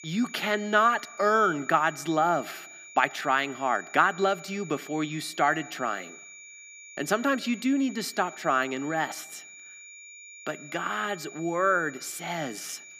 You cannot earn God's love by trying hard. God loved you before you started trying. And sometimes you do need to stop trying and rest. But God's word says